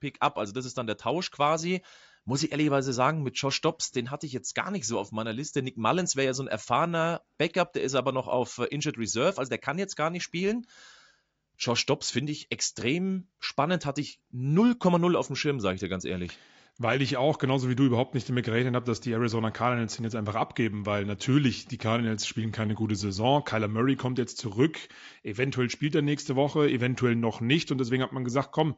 ab, also das ist dann der Tausch quasi, muss ich ehrlicherweise sagen, mit Josh Dobbs, den hatte ich jetzt gar nicht so auf meiner Liste, Nick Mullins wäre ja so ein erfahrener Backup, der ist aber noch auf Injured Reserve, also der kann jetzt gar nicht spielen, Josh Dobbs finde ich extrem spannend, hatte ich 0,0 auf dem Schirm, sage ich dir ganz ehrlich. Weil ich auch genauso wie du überhaupt nicht damit gerechnet habe, dass die Arizona Cardinals ihn jetzt einfach abgeben, weil natürlich die Cardinals spielen keine gute Saison. Kyler Murray kommt jetzt zurück, eventuell spielt er nächste Woche, eventuell noch nicht. Und deswegen hat man gesagt, komm,